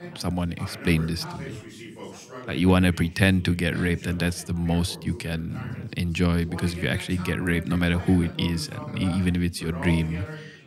someone explain this to me. You want to pretend to get raped, and that's the most you can enjoy because if you actually get raped, no matter who it is, and even if it's your dream,